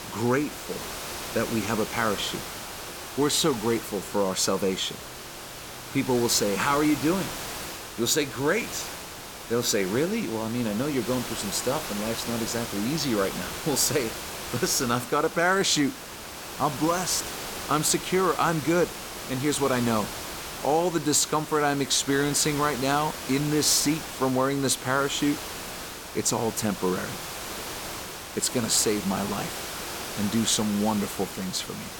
grateful that we have a parachute. We're so grateful for our salvation. People will say, How are you doing? You'll say, Great. They'll say, Really? Well, I mean, I know you're going through some stuff and life's not exactly easy right now. We'll say, Listen, I've got a parachute. I'm blessed. I'm secure. I'm good. And here's what I know. All the discomfort I'm experiencing right now in this seat from wearing this parachute, it's all temporary. It's going to save my life and do some wonderful things for me.